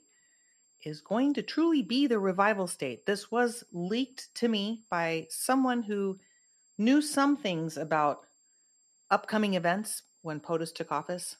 is going to truly be the revival state. This was leaked to me by someone who knew some things about upcoming events when POTUS took office,